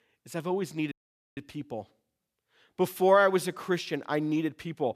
is I've always needed people. Before I was a Christian, I needed people.